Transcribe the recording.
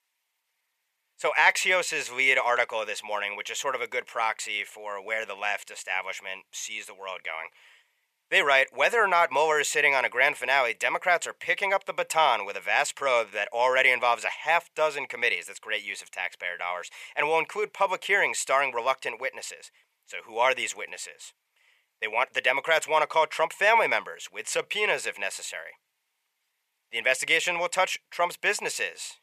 So Axios's lead article this morning, which is sort of a good proxy for where the left establishment sees the world going. They write, whether or not Mueller is sitting on a grand finale, Democrats are picking up the baton with a vast probe that already involves a half dozen committees, that's great use of taxpayer dollars, and will include public hearings starring reluctant witnesses. So who are these witnesses? They want the Democrats want to call Trump family members with subpoenas if necessary. The investigation will touch Trump's businesses,